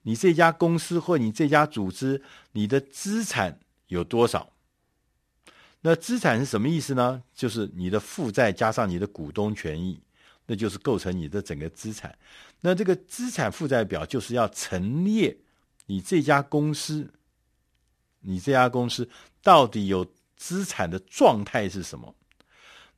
你这家公司或你这家组织，你的资产有多少？那资产是什么意思呢？就是你的负债加上你的股东权益，那就是构成你的整个资产。那这个资产负债表就是要陈列你这家公司，你这家公司到底有。资产的状态是什么